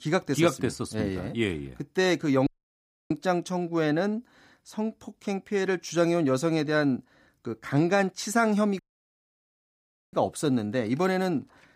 기각됐었습니다. 예, 예, 예. 그때 그 영장 청구에는 성폭행 피해를 주장해온 여성에 대한 그 강간 치상 혐의가 없었는데 이번에는